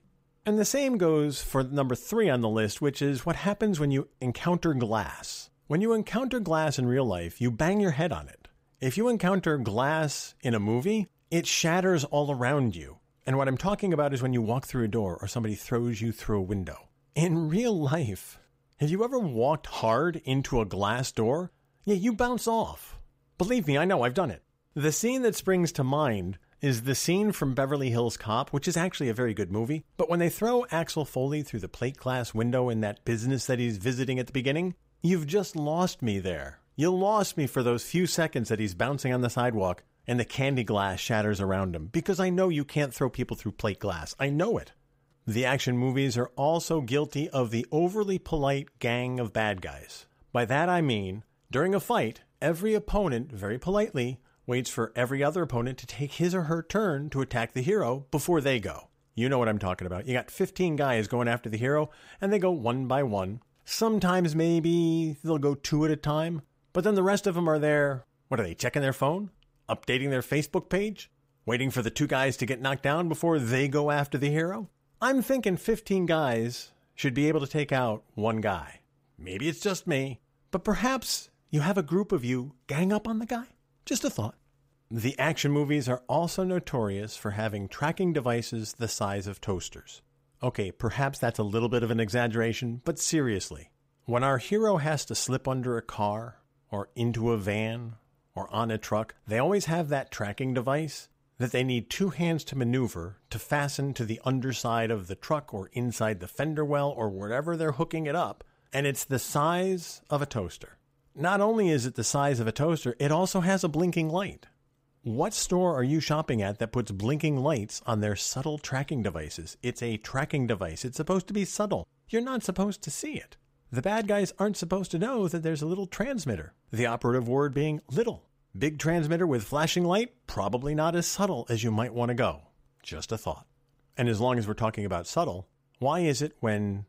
And the same goes for number three on the list, which is what happens when you encounter glass. When you encounter glass in real life, you bang your head on it. If you encounter glass in a movie, it shatters all around you. And what I'm talking about is when you walk through a door or somebody throws you through a window. In real life, have you ever walked hard into a glass door? Yeah, you bounce off. Believe me, I know, I've done it. The scene that springs to mind is the scene from Beverly Hills Cop, which is actually a very good movie, but when they throw Axel Foley through the plate glass window in that business that he's visiting at the beginning, You've just lost me there. You lost me for those few seconds that he's bouncing on the sidewalk and the candy glass shatters around him. Because I know you can't throw people through plate glass. I know it. The action movies are also guilty of the overly polite gang of bad guys. By that I mean, during a fight, every opponent, very politely, waits for every other opponent to take his or her turn to attack the hero before they go. You know what I'm talking about. You got 15 guys going after the hero, and they go one by one. Sometimes maybe they'll go two at a time, but then the rest of them are there, what are they, checking their phone? Updating their Facebook page? Waiting for the two guys to get knocked down before they go after the hero? I'm thinking 15 guys should be able to take out one guy. Maybe it's just me, but perhaps you have a group of you gang up on the guy? Just a thought. The action movies are also notorious for having tracking devices the size of toasters. Okay, perhaps that's a little bit of an exaggeration, but seriously. When our hero has to slip under a car, or into a van, or on a truck, they always have that tracking device that they need two hands to maneuver to fasten to the underside of the truck, or inside the fender well, or wherever they're hooking it up, and it's the size of a toaster. Not only is it the size of a toaster, it also has a blinking light. What store are you shopping at that puts blinking lights on their subtle tracking devices? It's a tracking device. It's supposed to be subtle. You're not supposed to see it. The bad guys aren't supposed to know that there's a little transmitter, the operative word being little. Big transmitter with flashing light? Probably not as subtle as you might want to go. Just a thought. And as long as we're talking about subtle, why is it when